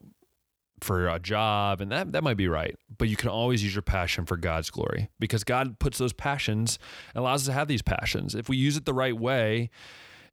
for a job," and that that might be right. But you can always use your passion for God's glory, because God puts those passions and allows us to have these passions. If we use it the right way,